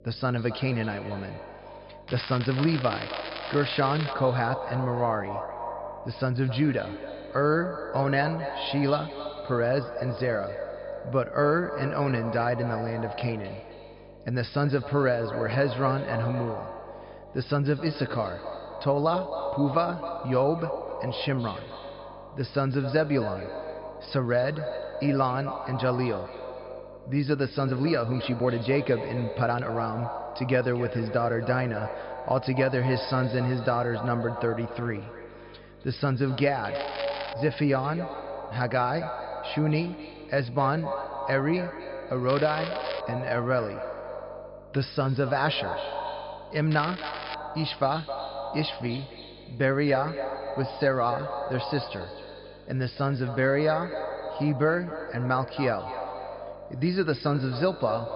the son of a Canaanite woman. The sons of Levi, Gershon, Kohath, and Merari. The sons of Judah, Ur, Onan, Sheila, Perez, and Zerah. But Ur and Onan died in the land of Canaan. And the sons of Perez were Hezron and Hamul. The sons of Issachar, Tola, Puva, Yob, and Shimron. The sons of Zebulon, Sared, Elan, and Jalil. These are the sons of Leah, whom she bore to Jacob in Paran-Aram, together with his daughter Dinah, altogether his sons and his daughters numbered thirty-three. The sons of Gad, Ziphion, Haggai, Shuni, Esbon, Eri, Erodai, and Ereli. The sons of Asher. Imna, Ishva, Ishvi, Beriah, with Sarah, their sister, and the sons of Beriah, Heber, and Malkiel. These are the sons of Zilpah,